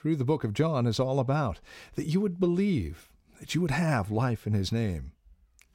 the book of John is all about that you would believe, that you would have life in his name.